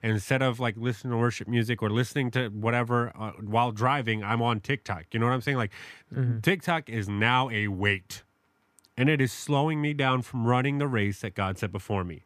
and instead of like listening to worship music or listening to whatever uh, while driving i'm on tiktok you know what i'm saying like mm-hmm. tiktok is now a weight and it is slowing me down from running the race that god set before me